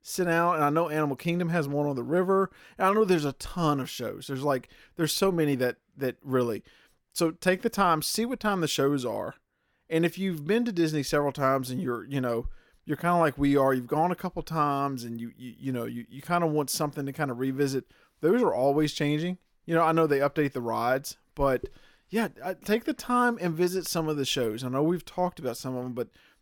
sit out. And I know Animal Kingdom has one on the river. And I know there's a ton of shows. There's like, there's so many that, that really. So take the time, see what time the shows are. And if you've been to Disney several times and you're, you know, you're kind of like we are. You've gone a couple times, and you you, you know you, you kind of want something to kind of revisit. Those are always changing. You know, I know they update the rides, but yeah, take the time and visit some of the shows. I know we've talked about some of them, but